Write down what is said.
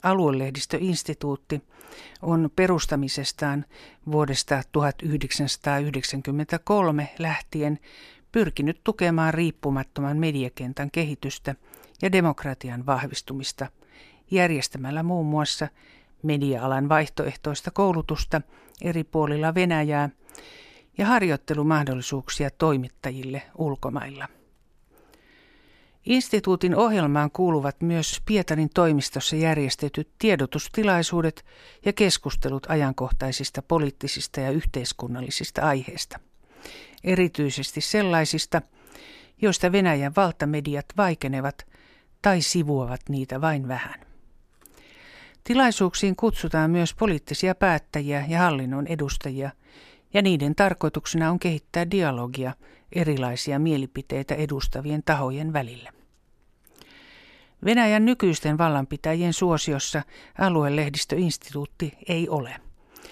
aluelehdistöinstituutti on perustamisestaan vuodesta 1993 lähtien pyrkinyt tukemaan riippumattoman mediakentän kehitystä ja demokratian vahvistumista järjestämällä muun muassa media-alan vaihtoehtoista koulutusta eri puolilla Venäjää ja harjoittelumahdollisuuksia toimittajille ulkomailla. Instituutin ohjelmaan kuuluvat myös Pietarin toimistossa järjestetyt tiedotustilaisuudet ja keskustelut ajankohtaisista poliittisista ja yhteiskunnallisista aiheista, erityisesti sellaisista, joista Venäjän valtamediat vaikenevat tai sivuavat niitä vain vähän. Tilaisuuksiin kutsutaan myös poliittisia päättäjiä ja hallinnon edustajia, ja niiden tarkoituksena on kehittää dialogia erilaisia mielipiteitä edustavien tahojen välillä. Venäjän nykyisten vallanpitäjien suosiossa aluelehdistöinstituutti ei ole.